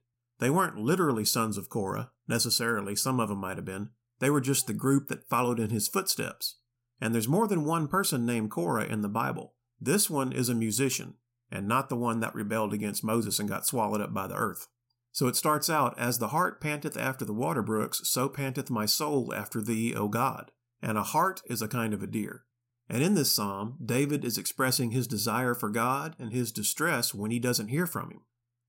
They weren't literally sons of Korah, necessarily, some of them might have been. They were just the group that followed in his footsteps. And there's more than one person named Korah in the Bible. This one is a musician, and not the one that rebelled against Moses and got swallowed up by the earth. So it starts out, As the heart panteth after the water brooks, so panteth my soul after thee, O God. And a heart is a kind of a deer. And in this psalm, David is expressing his desire for God and his distress when he doesn't hear from him.